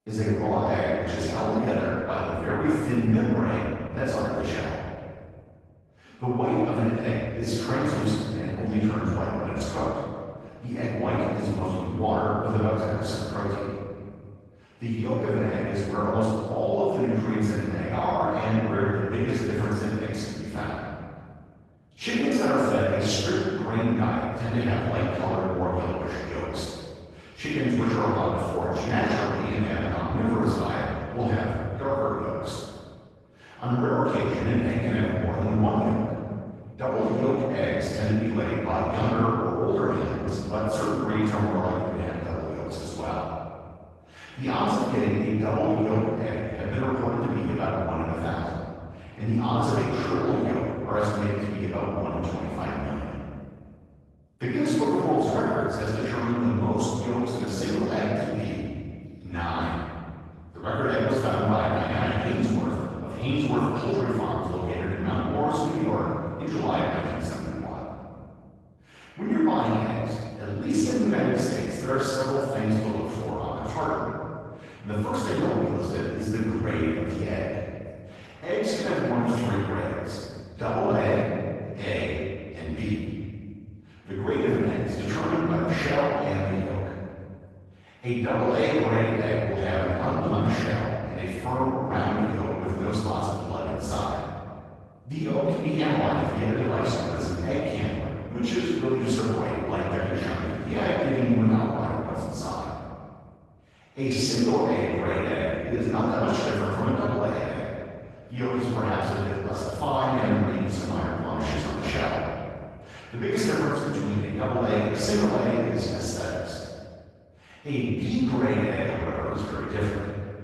is a raw egg which is held together by the very thin membrane that's under the shell. The white of an egg is translucent and only turns white when it's cooked. The egg white is mostly water with about 10% protein. The yolk of an egg is where almost all of the nutrients in an egg are and where the biggest difference in eggs can be found. Chickens that are fed a strict grain diet tend to have light-colored, more yellowish yolks. Chickens which are allowed to forage naturally and have an omnivorous diet will have darker yolks. On rare occasion an egg can have more than one yolk. Double yolk eggs tend to be laid by younger or older hens, but certain breeds are more likely to have double yolks as well. The odds of getting a double yolk egg have been reported to be about one in a thousand, and the odds of a triple yolk are estimated to be about one in 25 million. The Guinness Book of World Records has determined the most yolks in a single egg to be nine. The record egg was found by Diana Hainsworth of Hainsworth Poultry Farms, located in Mount Morris, New York, in July of 1971. When you're buying eggs, at least in the United States, there are several things to look for on the carton. And the first thing that will be listed is the grade of the egg. Eggs can have one of three grades: AA, A, and B. The grade of an egg is determined by the shell and the yolk. A double A grade egg will have an unblemished shell and a firm round yolk with no spots of blood inside. The yolk can be analyzed via a device known as an egg candler, which is really just a bright light that can shine through the egg, giving you an outline of what's inside. A single A grade egg is not that much different from a double A egg. The yolk is perhaps a bit less defined, and there may be some minor blemishes on the shell. The biggest difference between a double A and a single A is aesthetics. A B grade egg, however, is very different.